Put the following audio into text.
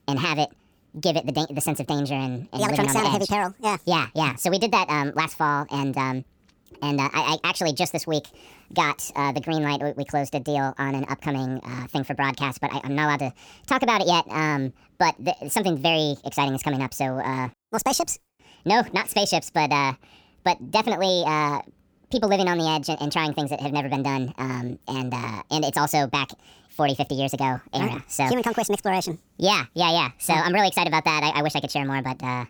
and have it give it the, da- the sense of danger and, and the electronic on sound the of edge. heavy peril. Yeah. Yeah. Yeah. So we did that um, last fall, and um, and uh, I, I actually just this week. Got uh, the green light. We closed a deal on an upcoming uh, thing for broadcast, but I, I'm not allowed to talk about it yet. Um, but the, something very exciting is coming up. So, uh, more spaceships? No, not spaceships, but uh, but definitely uh, people living on the edge and, and trying things that have never been done. Um, and uh, and it's also back. 40 50 years ago era right. so human conquest and exploration yeah yeah yeah so yeah. i'm really excited about that I, I wish i could share more but uh,